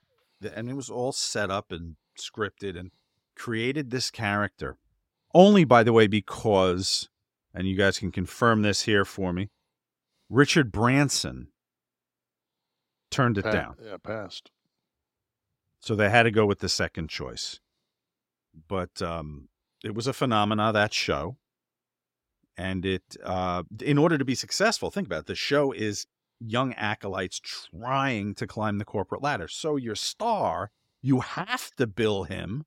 the, and it was all set up and scripted and created this character. Only by the way, because and you guys can confirm this here for me, Richard Branson turned it pa- down. Yeah, passed. So they had to go with the second choice. But um, it was a phenomenon that show. And it, uh, in order to be successful, think about it, the show is young acolytes trying to climb the corporate ladder. So your star, you have to bill him